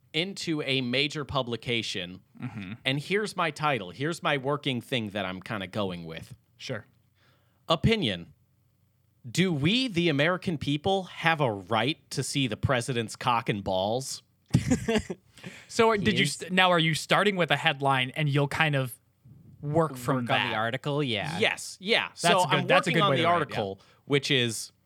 into a major publication. Mm-hmm. And here's my title. Here's my working thing that I'm kind of going with. Sure. Opinion: Do we, the American people, have a right to see the president's cock and balls? so he did is. you? St- now are you starting with a headline, and you'll kind of. Work from work that. On the article, yeah. Yes. Yeah. That's so a good, I'm working that's a good on the article, write, yeah. which is